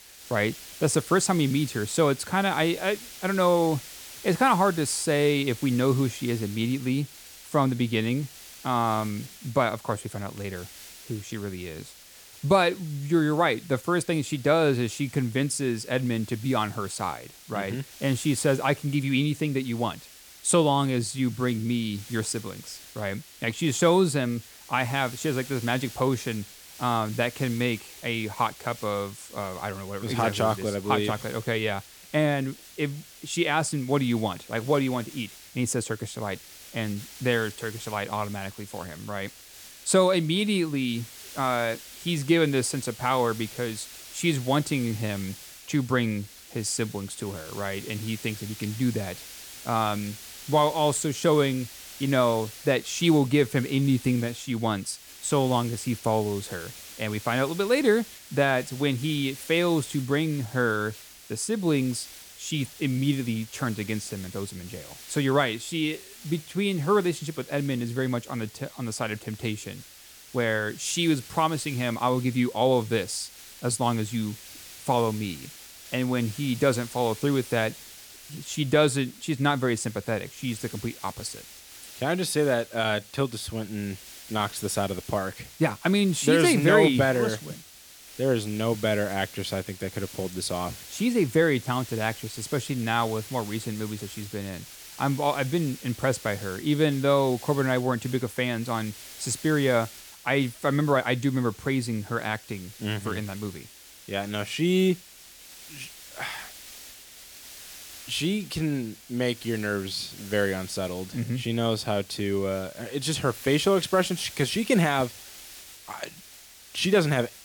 right? That's the first time you meet her. So it's kind of I, I I don't know. It's kind of hard to say if we know who she is immediately from the beginning. Um, but of course we find out later who she really is. But you're you're right. The first thing she does is she convinces Edmund to be on her side, right? Mm-hmm. And she says, I can give you anything that you want. So long as you bring me your siblings, right? Like she shows him, I have. She has like this magic potion um, that can make a hot cup of. Uh, I don't know what it was it's exactly hot chocolate. What it is. I believe hot chocolate. Okay, yeah. And if she asks him, what do you want? Like, what do you want to eat? And he says Turkish delight, and there's Turkish delight automatically for him, right? So immediately uh, he's given this sense of power because she's wanting him to bring his siblings to her, right? And he thinks that he can do that. Um, while also showing you know that she will give him anything that she wants so long as he follows her and we find out a little bit later that when he fails to bring her the siblings she immediately turns against him and throws him in jail so you're right she between her relationship with edmund is very much on the te- on the side of temptation where she was promising him i will give you all of this as long as you follow me and when he doesn't follow through with that she doesn't. She's not very sympathetic. She's the complete opposite. Can I just say that uh, Tilda Swinton knocks this out of the park? Yeah, I mean she's There's a very no better. There is no better actress, I think, that could have pulled this off. She's a very talented actress, especially now with more recent movies that she's been in. I'm, I've been impressed by her, even though Corbin and I weren't too big of fans on Suspiria. I, I remember, I do remember praising her acting mm-hmm. for in that movie. Yeah, no, she. she uh, she can make your nerves very unsettled mm-hmm. she knows how to uh, it's just her facial expression because she can have uh, she doesn't have